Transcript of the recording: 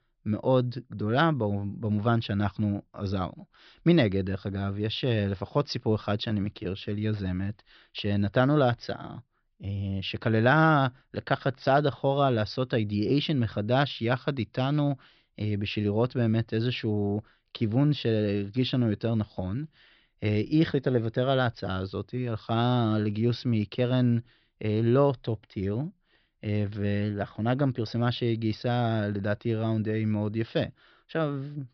מאוד גדולה ב, במובן שאנחנו עזרנו. מנגד, דרך אגב, יש לפחות סיפור אחד שאני מכיר של יזמת שנתנו לה הצעה, שכללה לקחת צעד אחורה לעשות אידיאשן מחדש יחד איתנו בשביל לראות באמת איזשהו כיוון שהרגיש לנו יותר נכון. היא החליטה לוותר על ההצעה הזאת, היא הלכה לגיוס מקרן... לא טופ טיר, ולאחרונה גם פרסמה שהיא גייסה לדעתי ראונד A מאוד יפה.